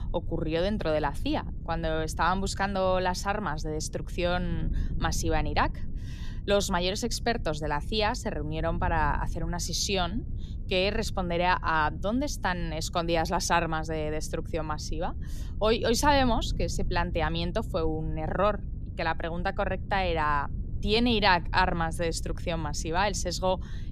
ocurrió dentro de la CIA, cuando estaban buscando las armas de destrucción masiva en Irak. Los mayores expertos de la CIA se reunieron para hacer una sesión que respondería a dónde están escondidas las armas de destrucción masiva. Hoy, hoy sabemos que ese planteamiento fue un error y que la pregunta correcta era, ¿tiene Irak armas de destrucción masiva? El sesgo,